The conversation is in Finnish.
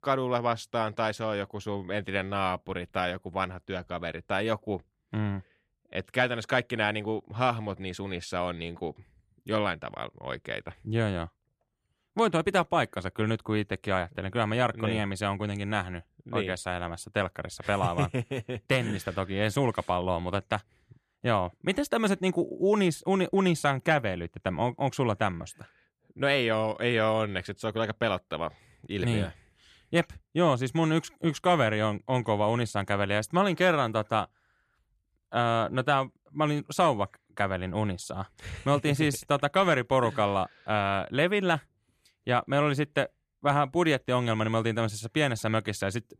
kadulla vastaan, tai se on joku sun entinen naapuri, tai joku vanha työkaveri, tai joku. Mm. Et käytännössä kaikki nämä niinku hahmot niin sunissa on niinku jollain tavalla oikeita. Joo, joo. Voin toi pitää paikkansa, kyllä nyt kun itsekin ajattelen. Kyllä mä Jarkko niin. Niemisen on kuitenkin nähnyt oikeassa niin. elämässä telkkarissa pelaavan tennistä toki, ei sulkapalloa, mutta että Joo. Mitäs tämmöiset niinku unis, uni, unissaan kävelyt? On, Onko sulla tämmöistä? No ei ole, ei ole onneksi. Et se on kyllä aika pelottava ilmiö. Niin. Jep. Joo, siis mun yksi, yks kaveri on, on, kova unissaan kävelijä. Sitten mä olin kerran, tota, öö, no tää, mä olin sauva kävelin unissaan. Me oltiin siis tota kaveriporukalla öö, Levillä ja meillä oli sitten vähän budjettiongelma, niin me oltiin tämmöisessä pienessä mökissä ja